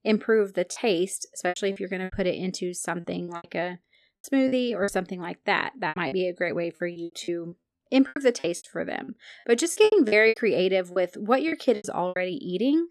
improve the taste, especially if you're going to put it into something like a smoothie or something like that. That might be a great way for you to improve the taste for them but just getting very creative with what your kid is already eating